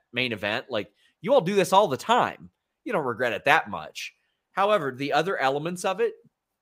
main event? Like, you all do this all the time. You don't regret it that much. However, the other elements of it,